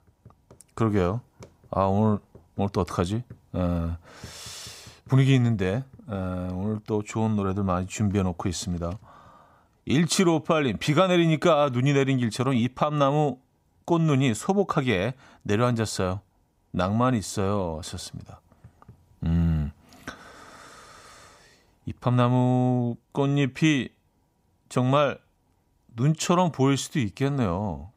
그러게요. 아 오늘, 오늘 또 어떡하지? 에, 분위기 있는데 에, 오늘 또 좋은 노래들 많이 준비해 놓고 있습니다. 1758님, 비가 내리니까 눈이 내린 길처럼 이파나무 꽃눈이 소복하게 내려앉았어요. 낭만이 있어요 왔셨습니다 음, 이팝나무 꽃잎이 정말 눈처럼 보일 수도 있겠네요.